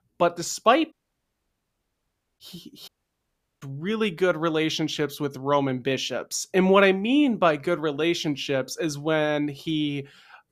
but despite he developed really good relationships with Roman bishops. And what I mean by good relationships is when he